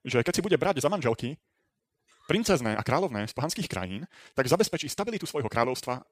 že keď si bude brať za manželky princezné a královné z pohanských krajín, tak zabezpečí stabilitu svojho kráľovstva